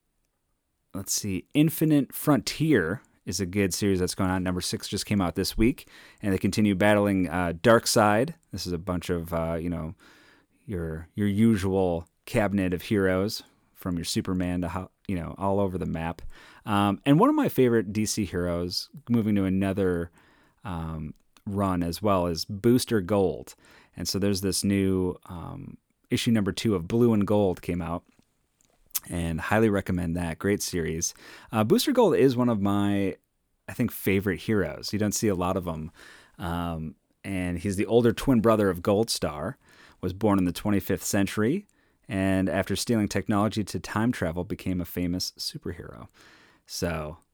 let's see, Infinite Frontier is a good series that's going on. Number six just came out this week, and they continue battling uh, Dark Side. This is a bunch of uh, you know your your usual cabinet of heroes from your Superman to ho- you know all over the map, um, and one of my favorite DC heroes moving to another. Um, Run as well as Booster Gold, and so there's this new um, issue number two of Blue and Gold came out, and highly recommend that great series. Uh, Booster Gold is one of my, I think, favorite heroes. You don't see a lot of them, um, and he's the older twin brother of Gold Star. Was born in the 25th century, and after stealing technology to time travel, became a famous superhero. So,